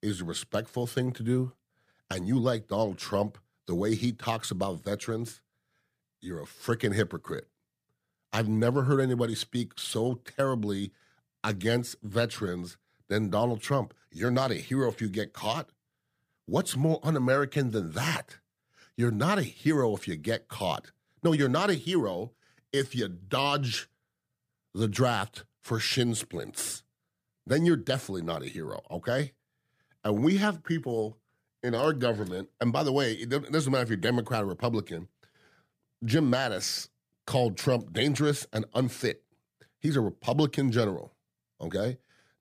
is a respectful thing to do, and you like Donald Trump the way he talks about veterans, you're a freaking hypocrite. I've never heard anybody speak so terribly against veterans than Donald Trump. You're not a hero if you get caught. What's more un American than that? You're not a hero if you get caught. No, you're not a hero if you dodge the draft for shin splints then you're definitely not a hero, okay? And we have people in our government, and by the way, it doesn't matter if you're Democrat or Republican, Jim Mattis called Trump dangerous and unfit. He's a Republican general, okay?